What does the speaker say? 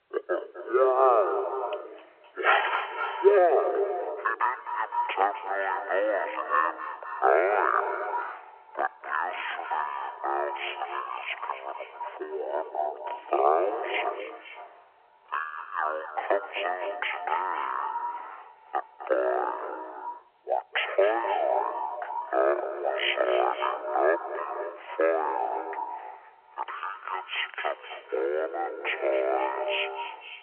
Wow. wow. He didn't give him 10 million dollars, he gave him 9, but yesterday he announced that he has given him 400,000. The you know, it comes out today that by retiring, not resigning, not being fired, that he gets to monetize